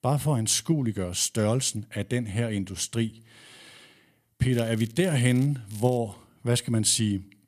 bare for at anskueliggøre størrelsen af den her industri. Peter, er vi derhen, hvor, hvad skal man sige,